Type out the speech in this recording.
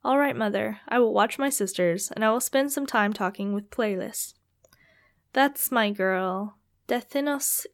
All right, Mother. I will watch my sisters and I will spend some time talking with Playlist. That's my